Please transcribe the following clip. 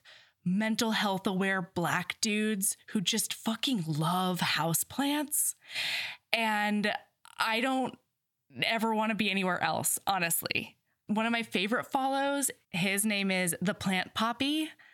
mental health aware black dudes who just fucking love house plants and i don't Ever want to be anywhere else, honestly. One of my favorite follows, his name is The Plant Poppy,